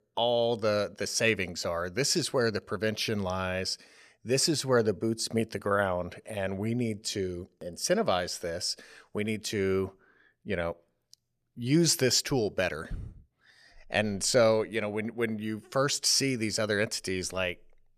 all the, the savings are this is where the prevention lies this is where the boots meet the ground and we need to incentivize this we need to you know use this tool better and so, you know, when, when you first see these other entities, like